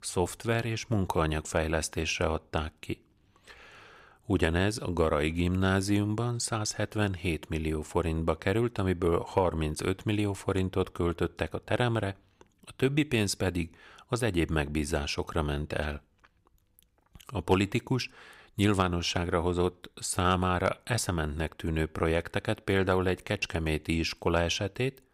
szoftver és munkaanyag fejlesztésre adták ki. Ugyanez a Garai gimnáziumban 177 millió forintba került, amiből 35 millió forintot költöttek a teremre, a többi pénz pedig az egyéb megbízásokra ment el. A politikus nyilvánosságra hozott számára eszementnek tűnő projekteket, például egy kecskeméti iskola esetét,